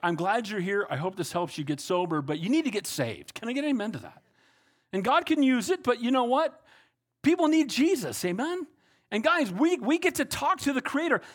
I'm glad you're here. I hope this helps you get sober, but you need to get saved. Can I get an amen to that? And God can use it, but you know what? People need Jesus, amen? And guys, we, we get to talk to the creator.